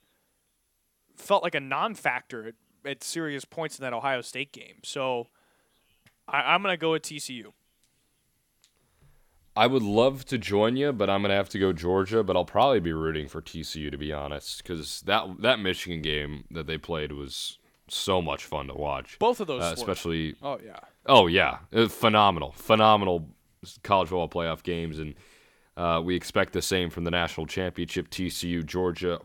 felt like a non-factor at, at serious points in that ohio state game so I, i'm gonna go with tcu I would love to join you, but I'm gonna have to go Georgia. But I'll probably be rooting for TCU to be honest, because that that Michigan game that they played was so much fun to watch. Both of those, uh, especially. Oh yeah. Oh yeah, phenomenal, phenomenal college football playoff games, and uh, we expect the same from the national championship TCU Georgia